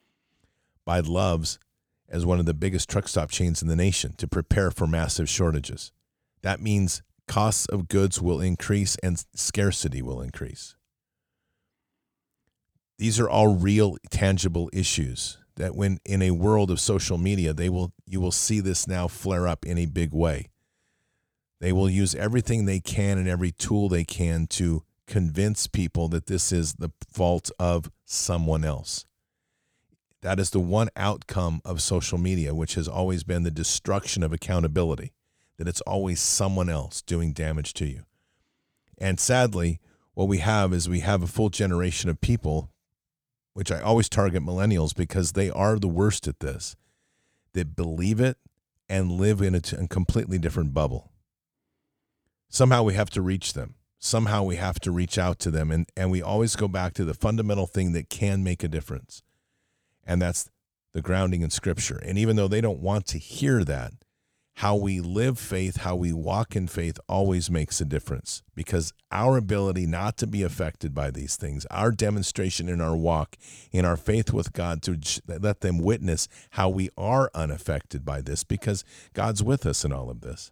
by loves as one of the biggest truck stop chains in the nation to prepare for massive shortages that means costs of goods will increase and scarcity will increase these are all real tangible issues that when in a world of social media they will you will see this now flare up in a big way they will use everything they can and every tool they can to convince people that this is the fault of someone else. That is the one outcome of social media, which has always been the destruction of accountability, that it's always someone else doing damage to you. And sadly, what we have is we have a full generation of people, which I always target millennials because they are the worst at this, that believe it and live in a, t- a completely different bubble. Somehow we have to reach them. Somehow we have to reach out to them. And, and we always go back to the fundamental thing that can make a difference. And that's the grounding in Scripture. And even though they don't want to hear that, how we live faith, how we walk in faith always makes a difference. Because our ability not to be affected by these things, our demonstration in our walk, in our faith with God, to let them witness how we are unaffected by this, because God's with us in all of this.